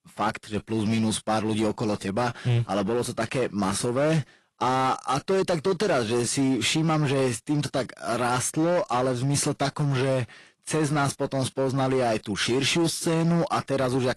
fakt, že plus-minus pár ľudí okolo teba, mm. ale bolo to také masové. A, a to je tak doteraz, že si všímam, že s týmto tak rástlo, ale v zmysle takom, že cez nás potom spoznali aj tú širšiu scénu a teraz už,